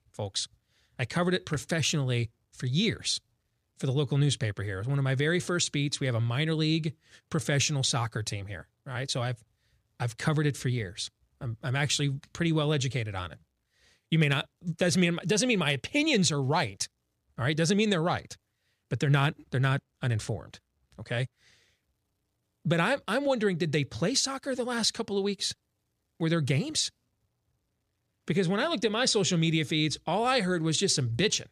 folks i covered it professionally for years for the local newspaper here it was one of my very first beats we have a minor league professional soccer team here right so i've i've covered it for years i'm i'm actually pretty well educated on it you may not doesn't mean doesn't mean my opinions are right all right? doesn't mean they're right but they're not they're not uninformed Okay, but I'm I'm wondering, did they play soccer the last couple of weeks? Were there games? Because when I looked at my social media feeds, all I heard was just some bitching